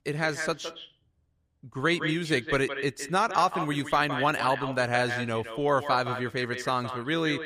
it has such great music, but it, it's not often where you find one album that has, you know, four or five of your favorite songs. But really,